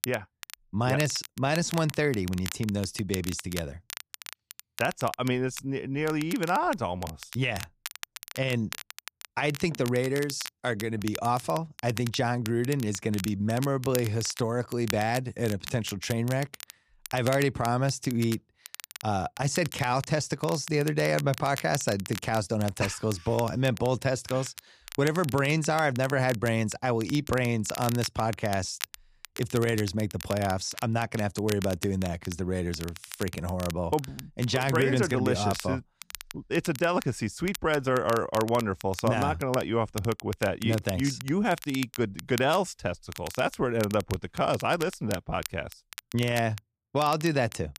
Yeah. Minus yep. minus one thirty when you team those two babies together. That's all. I mean, it's ne- nearly even odds, almost. Yeah. And I think the Raiders are going to be awful. I think John Gruden is going to be memorably, historically bad and a potential train wreck. I've already promised to eat. Uh, I said cow testicles the other day on my podcast. I think cows don't have testicles. bull. I meant bull testicles. Whatever brains are, I've never had brains. I will eat brains on this podcast if the Raiders make the playoffs. I'm not going to have to worry about doing that because the Raiders are freaking horrible. Oh, and John Gruden is going to be awful. Too. It's a delicacy. Sweetbreads are are, are wonderful. So I'm no. not going to let you off the hook with that. You, no thanks. You, you have to eat Good Goodell's testicles. That's where it ended up with the cause. I listened to that podcast. Yeah. Well, I'll do that too.